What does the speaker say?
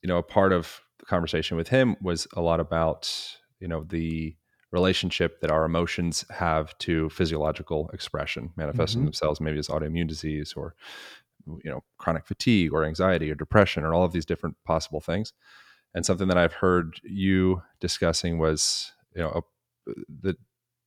you know a part of the conversation with him was a lot about, you know, the relationship that our emotions have to physiological expression, manifesting mm-hmm. themselves, maybe as autoimmune disease or you know, chronic fatigue or anxiety or depression or all of these different possible things. And something that I've heard you discussing was, you know, a, the